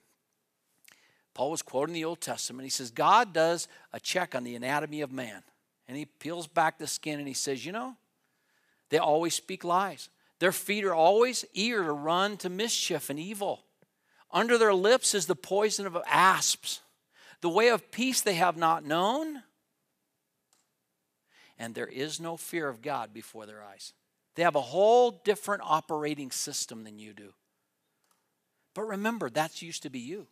paul was quoting the old testament he says god does a check on the anatomy of man and he peels back the skin and he says you know they always speak lies. Their feet are always eager to run to mischief and evil. Under their lips is the poison of asps, the way of peace they have not known. And there is no fear of God before their eyes. They have a whole different operating system than you do. But remember, that used to be you.